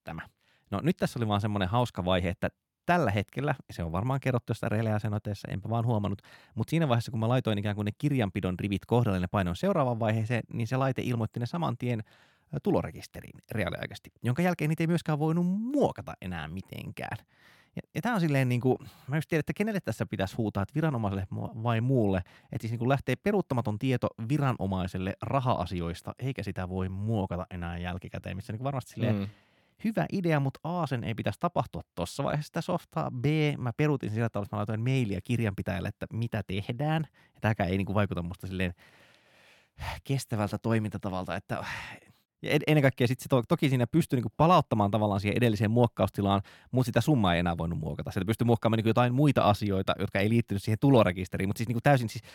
tämä. No nyt tässä oli vaan semmoinen hauska vaihe, että tällä hetkellä, se on varmaan kerrottu jostain oteessa, enpä vaan huomannut, mutta siinä vaiheessa kun mä laitoin ikään kuin ne kirjanpidon rivit kohdalle ja ne painoin seuraavaan vaiheeseen, niin se laite ilmoitti ne saman tien tulorekisteriin reaaliaikaisesti, jonka jälkeen niitä ei myöskään voinut muokata enää mitenkään. Ja, ja tämä on silleen, niin kuin, mä en tiedä, että kenelle tässä pitäisi huutaa, että viranomaiselle vai muulle, että siis niin kuin lähtee peruuttamaton tieto viranomaiselle raha-asioista, eikä sitä voi muokata enää jälkikäteen, missä on niin varmasti mm. silleen, Hyvä idea, mutta A, sen ei pitäisi tapahtua tuossa vaiheessa sitä softaa. B, mä peruutin sen sillä tavalla, että mä laitoin mailia kirjanpitäjälle, että mitä tehdään. Ja tämäkään ei niin kuin vaikuta musta silleen kestävältä toimintatavalta, että ja ennen kaikkea sitten, to, toki siinä pystyy niin palauttamaan tavallaan siihen edelliseen muokkaustilaan, mutta sitä summaa ei enää voinut muokata. Sieltä pystyy muokkaamaan niin kuin, jotain muita asioita, jotka ei liittynyt siihen tulorekisteriin, mutta siis niin kuin, täysin, siis